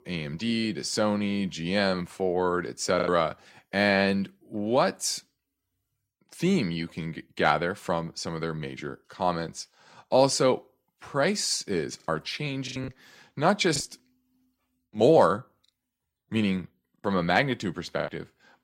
AMD to Sony, GM, Ford, etc. and what theme you can gather from some of their major comments. Also, prices are changing not just more, meaning from a magnitude perspective,